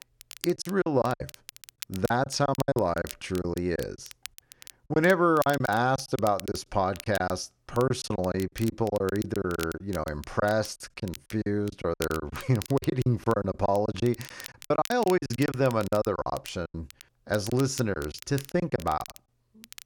it's real life. That's how my life truly is. Whenever I'm asked about this podcast personally, people are either, you know, impressed, confused, or they're you know, waiting for an apology. But I always give them another option as listeners to think about